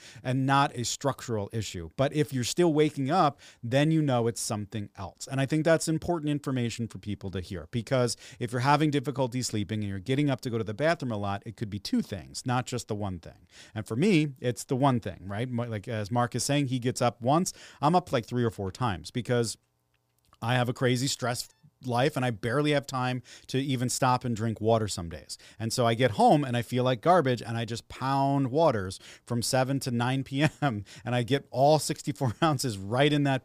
and not a structural issue. But if you're still waking up, then you know it's something else. And I think that's important information for people to hear because if you're having difficulty sleeping and you're getting up to go to the bathroom a lot, it could be two things, not just the one thing. And for me, it's the one thing, right? Like as Mark is saying, he gets up once, I'm up like three or four times because i have a crazy stress life and i barely have time to even stop and drink water some days and so i get home and i feel like garbage and i just pound waters from 7 to 9 p.m and i get all 64 ounces right in that